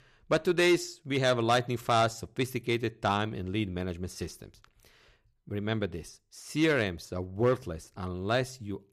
But today's we have a lightning fast, sophisticated time and lead management systems. Remember this, CRMs are worthless unless you